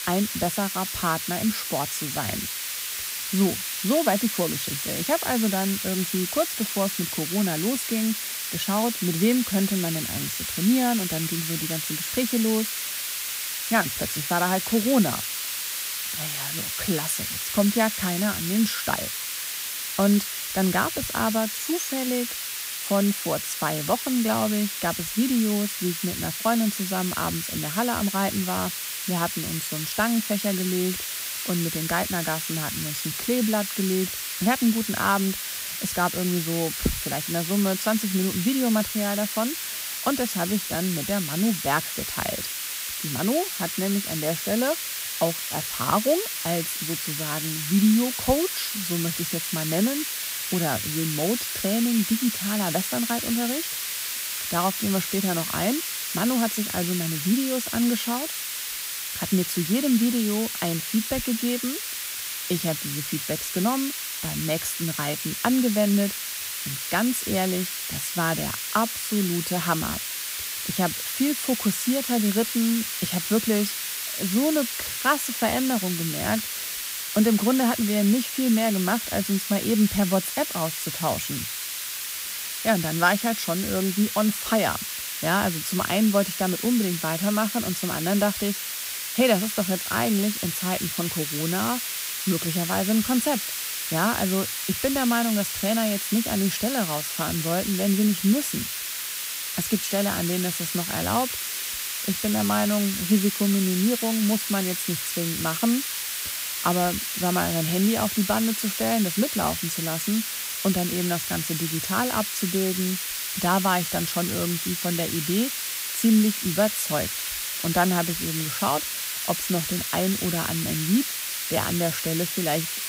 ein besserer Partner im Sport zu sein. So. So weit die Vorgeschichte. Ich habe also dann irgendwie kurz bevor es mit Corona losging, geschaut, mit wem könnte man denn eigentlich so trainieren und dann ging so die ganzen Gespräche los. Ja und plötzlich war da halt Corona. Naja, so klasse. Jetzt kommt ja keiner an den Stall. Und dann gab es aber zufällig von vor zwei Wochen glaube ich, gab es Videos, wie ich mit einer Freundin zusammen abends in der Halle am Reiten war. Wir hatten uns so einen Stangenfächer gelegt und mit den Geitnergassen hatten wir uns ein Kleeblatt gelegt. Wir hatten einen guten Abend. Es gab irgendwie so, pf, vielleicht in der Summe, 20 Minuten Videomaterial davon. Und das habe ich dann mit der Manu Berg geteilt. Die Manu hat nämlich an der Stelle auch Erfahrung als sozusagen Video-Coach, so möchte ich es jetzt mal nennen, oder Remote-Training digitaler Westernreitunterricht. Darauf gehen wir später noch ein. Manu hat sich also meine Videos angeschaut hat mir zu jedem Video ein Feedback gegeben. Ich habe diese Feedbacks genommen, beim nächsten Reiten angewendet und ganz ehrlich, das war der absolute Hammer. Ich habe viel fokussierter geritten, ich habe wirklich so eine krasse Veränderung gemerkt und im Grunde hatten wir nicht viel mehr gemacht, als uns mal eben per WhatsApp auszutauschen. Ja, und dann war ich halt schon irgendwie on fire. Ja, also zum einen wollte ich damit unbedingt weitermachen und zum anderen dachte ich, Hey, das ist doch jetzt eigentlich in Zeiten von Corona möglicherweise ein Konzept. Ja, also ich bin der Meinung, dass Trainer jetzt nicht an die Stelle rausfahren sollten, wenn sie nicht müssen. Es gibt Stelle, an denen es das noch erlaubt. Ich bin der Meinung, Risikominimierung muss man jetzt nicht zwingend machen, aber sagen mal, sein Handy auf die Bande zu stellen, das mitlaufen zu lassen und dann eben das ganze digital abzubilden, da war ich dann schon irgendwie von der Idee ziemlich überzeugt. Und dann habe ich eben geschaut, ob es noch den einen oder anderen gibt, der an der Stelle vielleicht